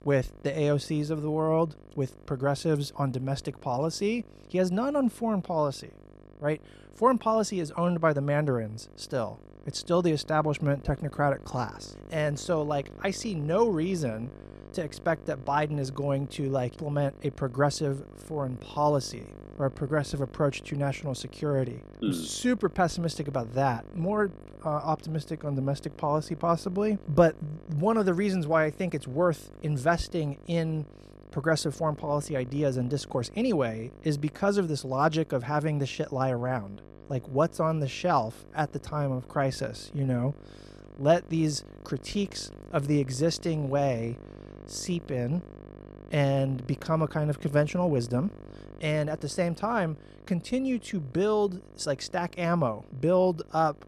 with the AOCs of the world with progressives on domestic policy he has none on foreign policy right foreign policy is owned by the mandarins still it's still the establishment technocratic class and so like i see no reason to expect that biden is going to like implement a progressive foreign policy or a progressive approach to national security mm-hmm. i'm super pessimistic about that more uh, optimistic on domestic policy, possibly. But one of the reasons why I think it's worth investing in progressive foreign policy ideas and discourse anyway is because of this logic of having the shit lie around. Like what's on the shelf at the time of crisis? You know, let these critiques of the existing way seep in and become a kind of conventional wisdom. And at the same time continue to build like stack ammo, build up